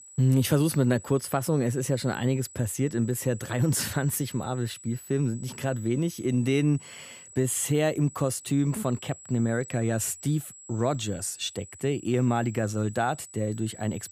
Ich versuche es mit einer Kurzfassung. Es ist ja schon einiges passiert in bisher 23 Marvel-Spielfilmen, sind nicht gerade wenig, in denen bisher im Kostüm von Captain America ja Steve Rogers steckte, ehemaliger Soldat, der durch ein